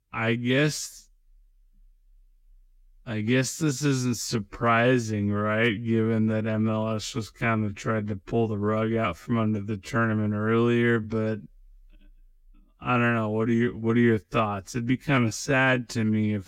I guess, I guess this isn't surprising, right? Given that MLS just kind of tried to pull the rug out from under the tournament earlier, but I don't know. What are your What are your thoughts? It'd be kind of sad to me